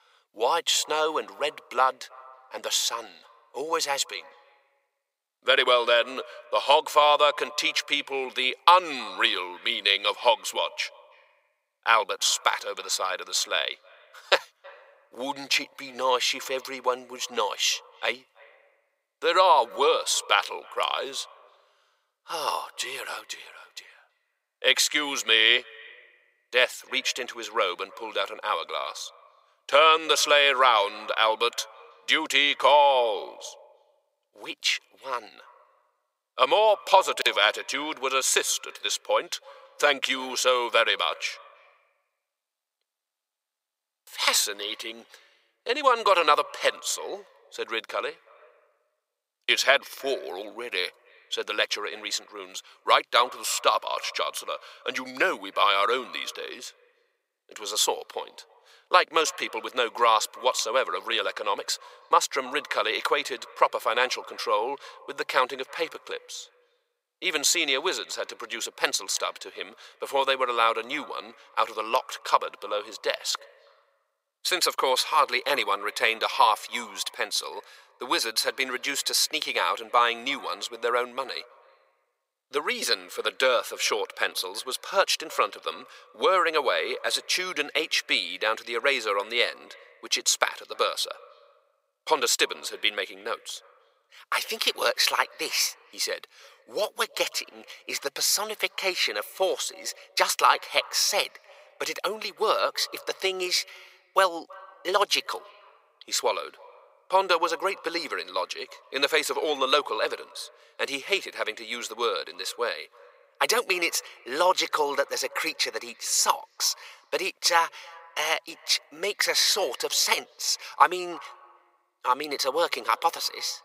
White snow and red blood, and the sun always has been. Very well, then, the Hogfather can teach people the unreal meaning of Hog's Watch. Albert spat over the side of the sleigh. Wouldn't it be nice if everyone was nice, eh? There are worse battle cries. Oh dear, oh dear, oh dear. Excuse me. Death reached into his robe and pulled out an hourglass. Turn the sleigh round, Albert. Duty calls which one a more positive attitude would assist at this point thank you so very much fascinating anyone got another pencil said ridcully it's had four already said the lecturer in recent runes right down to the stub chancellor and you know we buy our own these days it was a sore point like most people with no grasp whatsoever of real economics, Mustram Ridcully equated proper financial control with the counting of paper clips. Even senior wizards had to produce a pencil stub to him before they were allowed a new one out of the locked cupboard below his desk. Since, of course, hardly anyone retained a half-used pencil, the wizards had been reduced to sneaking out and buying new ones with their own money. The reason for the dearth of short pencils was perched in front of them, whirring away as it chewed an HB down to the eraser on the end, which it spat at the bursa. Ponder Stibbons had been making notes. I think it works like this, he said. What we're getting is the personification of forces, just like Hex said, but it only works if the thing is, well, logical. He swallowed. Ponder was a great believer in logic, in the face of all the local evidence. And he hated having to use the word in this way. I don't mean it's logical that there's a creature that eats socks, but it, uh, uh it makes a sort of sense. I mean, I mean, it's a working hypothesis.